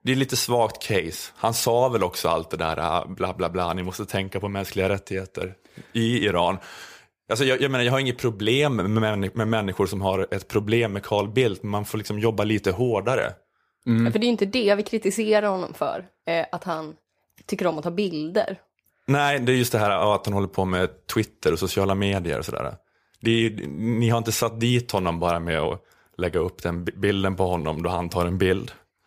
Det är lite svagt case. Han sa väl också allt det där bla bla bla, ni måste tänka på mänskliga rättigheter i Iran. Alltså jag, jag, menar, jag har inget problem med, med människor som har ett problem med Carl Bildt, man får liksom jobba lite hårdare. Mm. För det är ju inte det vi kritiserar kritisera honom för. Att han tycker om att ta bilder. Nej, det är just det här att han håller på med Twitter och sociala medier. och sådär. Ni har inte satt dit honom bara med att lägga upp den bilden på honom då han tar en bild.